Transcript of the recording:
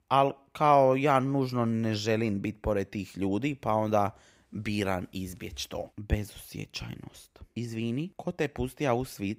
ali kao, ja nužno ne želim biti pored tih ljudi, pa onda... Biran izbjeć to Bezosjećajnost Izvini, ko te pusti ja u